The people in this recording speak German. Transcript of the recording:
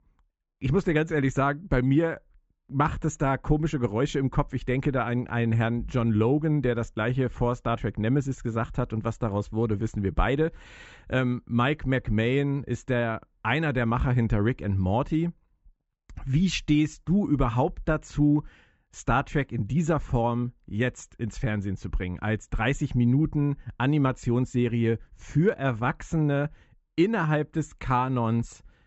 Ich muss dir ganz ehrlich sagen, bei mir macht es da komische Geräusche im Kopf. Ich denke da an ein, einen Herrn John Logan, der das gleiche vor Star Trek Nemesis gesagt hat. Und was daraus wurde, wissen wir beide. Ähm, Mike McMahon ist der. Einer der Macher hinter Rick and Morty, wie stehst du überhaupt dazu, Star Trek in dieser Form jetzt ins Fernsehen zu bringen als 30 Minuten Animationsserie für Erwachsene innerhalb des Kanons